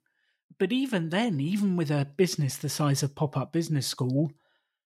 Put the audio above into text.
But even then, even with a business the size of Pop Up Business School,